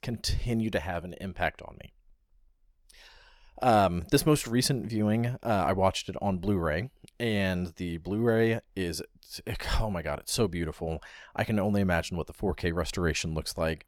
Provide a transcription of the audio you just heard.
continue to have an impact on me. Um, this most recent viewing, uh, I watched it on Blu-ray, and the Blu-ray is oh my god, it's so beautiful. I can only imagine what the four K restoration looks like